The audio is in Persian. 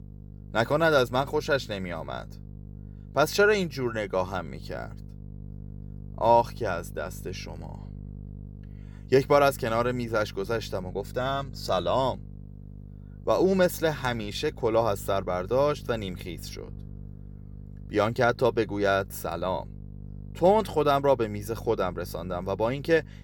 نکند از من خوشش نمی پس چرا این جور نگاه هم می کرد؟ آخ که از دست شما یک بار از کنار میزش گذشتم و گفتم سلام و او مثل همیشه کلاه از سر برداشت و نیمخیز شد بیان که حتی بگوید سلام تند خودم را به میز خودم رساندم و با